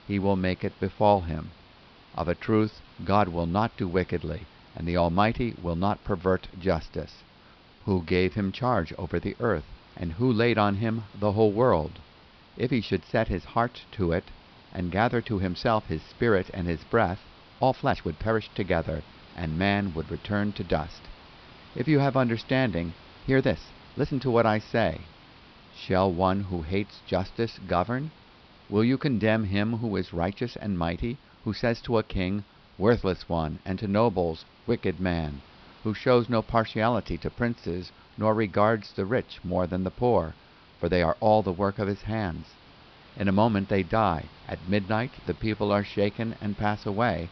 he will make it befall him. Of a truth, God will not do wickedly, and the Almighty will not pervert justice. Who gave him charge over the earth, and who laid on him the whole world? If he should set his heart to it, and gather to himself his spirit and his breath, all flesh would perish together, and man would return to dust. If you have understanding, hear this, listen to what I say Shall one who hates justice govern? Will you condemn him who is righteous and mighty, who says to a king, Worthless one, and to nobles, Wicked man, who shows no partiality to princes, nor regards the rich more than the poor, for they are all the work of his hands? In a moment they die, at midnight the people are shaken and pass away,